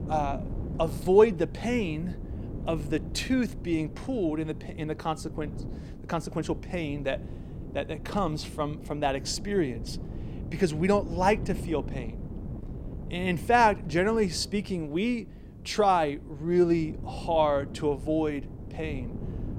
avoid the pain of the tooth being pulled in the in the, the consequential pain that that, that comes from, from that experience because we don't like to feel pain. And in fact, generally speaking, we try really hard to avoid pain,